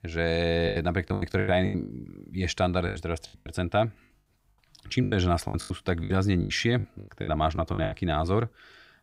že napriek tomu niektoré krajiny je štandard, je teraz 3 Čím to je, že na Slovensku sú tak výrazne nižšie, ak teda máš na to nejaký názor?